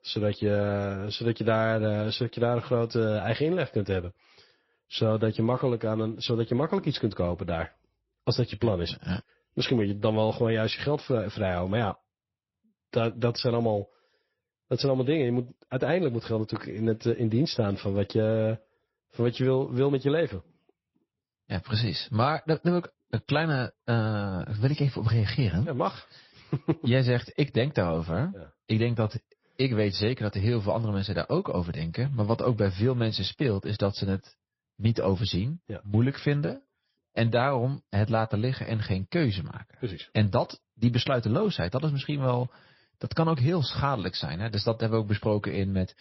zodat je zodat je daar uh, zodat je daar een grote eigen inleg kunt hebben, zodat je makkelijk aan een zodat je makkelijk iets kunt kopen daar, als dat je plan is. Ja. Misschien moet je dan wel gewoon juist je geld vrijhouden, vrij maar ja, dat, dat, zijn allemaal, dat zijn allemaal dingen. Je moet uiteindelijk moet geld natuurlijk in het uh, in dienst staan van wat je, van wat je wil, wil met je leven. Ja, precies. Maar dat heb ik een kleine uh, wil ik even op reageren. Ja, mag. Jij zegt, ik denk daarover. Ja. Ik denk dat ik weet zeker dat er heel veel andere mensen daar ook over denken. Maar wat ook bij veel mensen speelt, is dat ze het niet overzien. Ja. Moeilijk vinden. En daarom het laten liggen en geen keuze maken. Precies. En dat die besluiteloosheid, dat is misschien wel. Dat kan ook heel schadelijk zijn. Hè? Dus dat hebben we ook besproken in met